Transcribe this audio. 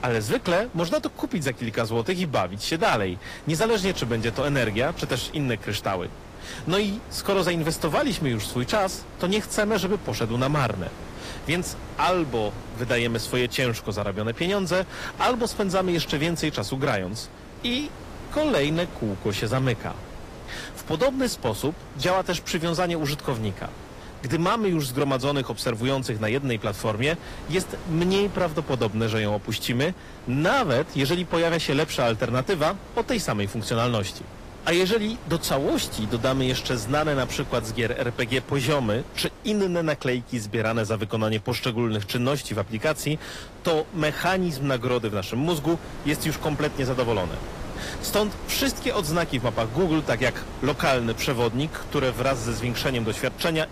Ale zwykle można to kupić za kilka złotych i bawić się dalej, niezależnie czy będzie to energia czy też inne kryształy. No i skoro zainwestowaliśmy już swój czas, to nie chcemy, żeby poszedł na marne. Więc albo wydajemy swoje ciężko zarabione pieniądze, albo spędzamy jeszcze więcej czasu grając. I kolejne kółko się zamyka. W podobny sposób działa też przywiązanie użytkownika. Gdy mamy już zgromadzonych obserwujących na jednej platformie, jest mniej prawdopodobne, że ją opuścimy, nawet jeżeli pojawia się lepsza alternatywa o tej samej funkcjonalności. A jeżeli do całości dodamy jeszcze znane np. z gier RPG poziomy czy inne naklejki zbierane za wykonanie poszczególnych czynności w aplikacji, to mechanizm nagrody w naszym mózgu jest już kompletnie zadowolony. Stąd wszystkie odznaki w mapach Google, tak jak lokalny przewodnik, które wraz ze zwiększeniem doświadczenia